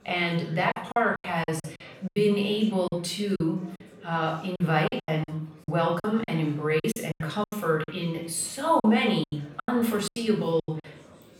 and that park has been able to uh, invite and welcome and embrace and comfort in so many unforeseeable